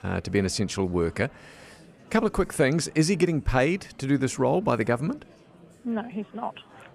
to be an essential worker. A couple of quick things. Is he getting paid to do this role by the government? No, he's not.